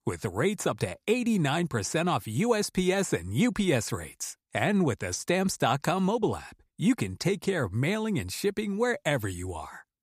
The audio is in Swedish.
with rates up to 89% off USPS and UPS rates. And with the stamps.com mobile app, you can take care of mailing and shipping wherever you are.